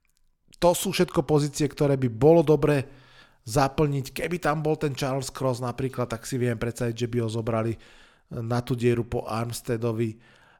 to sú všetko pozície, ktoré by bolo dobre zaplniť. Keby tam bol ten Charles Cross napríklad, tak si viem predstaviť, že by ho zobrali na tú dieru po Armsteadovi.